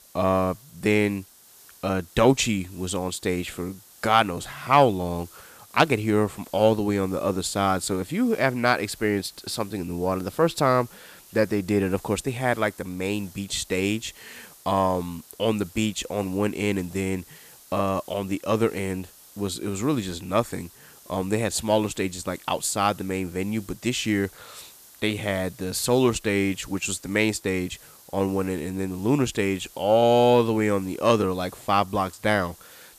Uh, then uh, Dolce was on stage for God knows how long. I could hear her from all the way on the other side. So if you have not experienced something in the water, the first time that they did it, of course they had like the main beach stage um, on the beach on one end, and then uh, on the other end was it was really just nothing. Um, they had smaller stages like outside the main venue, but this year. They had the solar stage, which was the main stage, on one end, and then the lunar stage all the way on the other, like five blocks down.